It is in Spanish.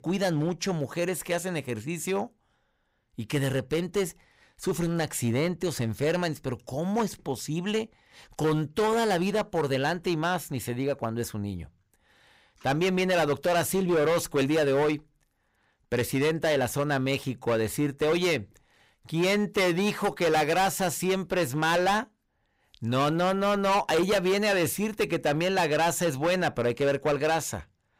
cuidan mucho, mujeres que hacen ejercicio y que de repente Sufren un accidente o se enferman, pero ¿cómo es posible con toda la vida por delante y más? Ni se diga cuando es un niño. También viene la doctora Silvia Orozco el día de hoy, presidenta de la Zona México, a decirte, oye, ¿quién te dijo que la grasa siempre es mala? No, no, no, no. Ella viene a decirte que también la grasa es buena, pero hay que ver cuál grasa.